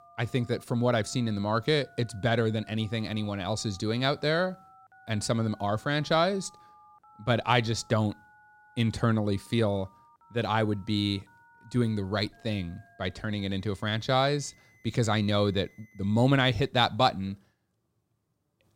I think that from what I've seen in the market, it's better than anything anyone else is doing out there. And some of them are franchised. But I just don't internally feel that I would be doing the right thing by turning it into a franchise because I know that the moment I hit that button